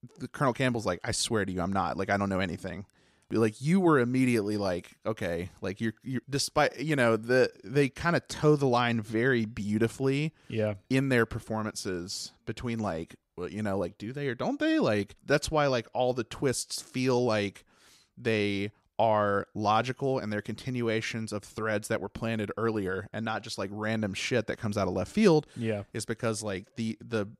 the, colonel campbell's like i swear to you i'm not like i don't know anything like you were immediately like okay like you're, you're despite you know the they kind of toe the line very beautifully yeah in their performances between like well, you know like do they or don't they like that's why like all the twists feel like they are logical and they're continuations of threads that were planted earlier and not just like random shit that comes out of left field yeah is because like the the